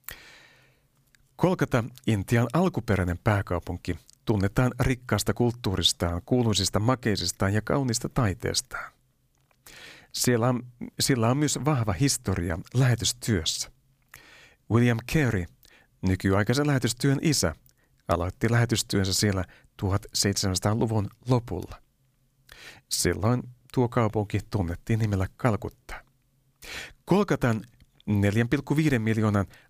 Kolkata, Intian alkuperäinen pääkaupunki, tunnetaan rikkaasta kulttuuristaan, kuuluisista makeisistaan ja kaunista taiteestaan. Sillä on, on myös vahva historia lähetystyössä. William Carey, nykyaikaisen lähetystyön isä, aloitti lähetystyönsä siellä 1700-luvun lopulla. Silloin tuo kaupunki tunnettiin nimellä Kalkutta. Kolkatan 4,5 miljoonan